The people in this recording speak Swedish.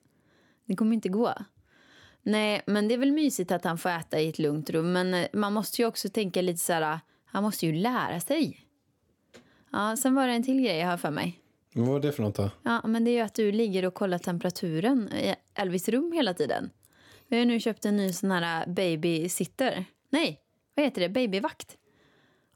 Det kommer inte gå. Nej, men det är väl mysigt att han får äta i ett lugnt rum. Men man måste ju också tänka lite så här. Man måste ju lära sig. Ja, sen var det en till grej jag har för mig. Vad var det för något då? Ja, men det är ju att du ligger och kollar temperaturen i Elvis rum hela tiden. Jag har ju nu köpt en ny sån här babysitter. Nej, vad heter det? Babyvakt.